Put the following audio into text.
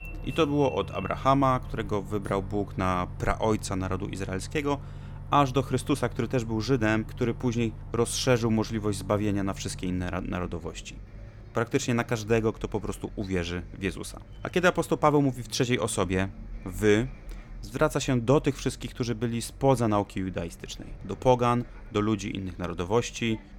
I to było od Abrahama, którego wybrał Bóg na praojca narodu izraelskiego, aż do Chrystusa, który też był Żydem, który później rozszerzył możliwość zbawienia na wszystkie inne narodowości, praktycznie na każdego, kto po prostu uwierzy w Jezusa. A kiedy apostoł Paweł mówi w trzeciej osobie: wy, Zwraca się do tych wszystkich, którzy byli spoza nauki judaistycznej. Do pogan, do ludzi innych narodowości,